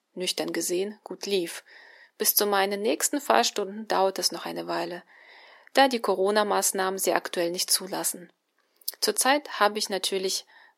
nüchtern gesehen, gut lief. Bis zu meinen nächsten Fahrstunden dauert es noch eine Weile, da die Corona-Maßnahmen sie aktuell nicht zulassen. Zurzeit habe ich natürlich